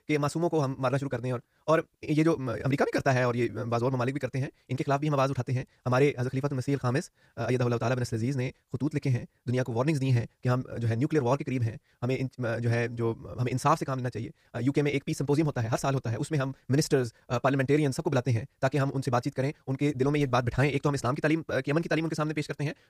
کے معصوموں کو ہم مارنا شروع کر دیں اور, اور یہ جو امریکہ بھی کرتا ہے اور یہ بعض اور ممالک بھی کرتے ہیں ان کے خلاف بھی ہم آواز اٹھاتے ہیں ہمارے حضرت خلیفۃ المسیح الخام اید تعالیٰ عزیز نے خطوط لکھے ہیں دنیا کو وارننگز دی ہیں کہ ہم جو ہے نیوکلئر وار کے قریب ہیں ہمیں ان جو ہے جو ہمیں انصاف سے کام لینا چاہیے یو کے میں ایک پیس سمپوزیم ہوتا ہے ہر سال ہوتا ہے اس میں ہم منسٹرز پارلیمنٹیرین سب کو بلاتے ہیں تاکہ ہم ان سے بات چیت کریں ان کے دلوں میں یہ بات بٹھائیں ایک تو ہم اسلام کی تعلیم کی امن کی تعلیم ان کے سامنے پیش کرتے ہیں